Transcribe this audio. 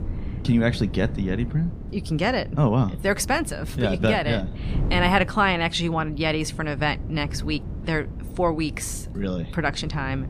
Can you actually get the Yeti brand? You can get it. Oh wow! They're expensive, but yeah, you can that, get it. Yeah. And I had a client actually who wanted Yetis for an event next week. They're four weeks really production time.